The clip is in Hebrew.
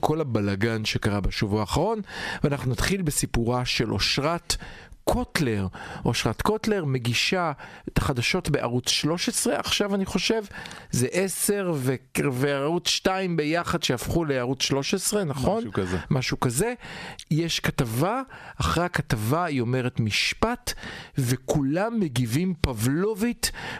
כל הבלגן שקרה בשבוע האחרון, ואנחנו נתחיל בסיפורה של אושרת קוטלר. אושרת קוטלר, מגישה... את החדשות בערוץ 13, עכשיו אני חושב, זה 10 ו... וערוץ 2 ביחד שהפכו לערוץ 13, נכון? משהו כזה. משהו כזה. יש כתבה, אחרי הכתבה היא אומרת משפט, וכולם מגיבים פבלובית,